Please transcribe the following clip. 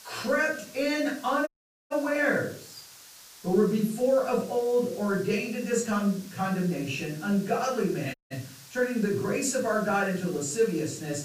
crept in unawares, who were before of old ordained to this con- condemnation, ungodly men, turning the grace of our God into lasciviousness